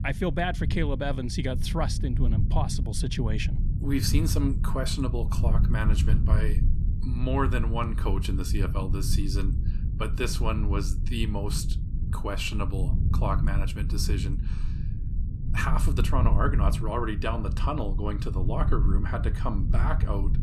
I feel bad for Caleb Evans. He got thrust into an impossible situation. We've seen some questionable clock management by more than one coach in the CFL this season, but this one was the most questionable clock management decision. Half of the Toronto Argonauts were already down the tunnel going to the locker room, had to come back out